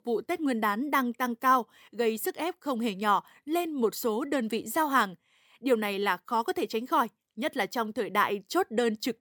vụ Tết Nguyên đán đang tăng cao, gây sức ép không hề nhỏ lên một số đơn vị giao hàng. Điều này là khó có thể tránh khỏi nhất là trong thời đại chốt đơn trực